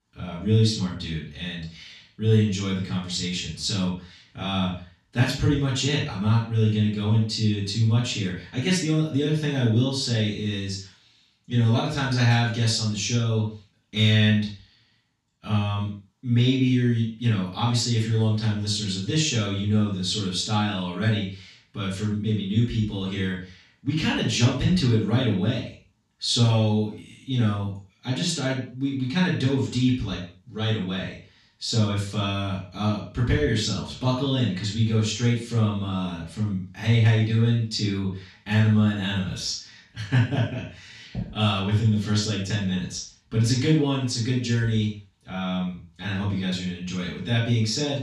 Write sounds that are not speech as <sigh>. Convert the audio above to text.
really smart dude, and really enjoy the conversation. So uh, that's pretty much it. I'm not really going to go into too much here. I guess the only the other thing I will say is, you know, a lot of times I have guests on the show, and um, maybe you're, you know, obviously if you're longtime listeners of this show, you know the sort of style already, but for maybe new people here we kind of jump into it right away so you know i just i we, we kind of dove deep like right away so if uh, uh prepare yourselves buckle in because we go straight from uh, from hey how you doing to anima and animus <laughs> uh, within the first like 10 minutes but it's a good one it's a good journey um and i hope you guys are gonna enjoy it with that being said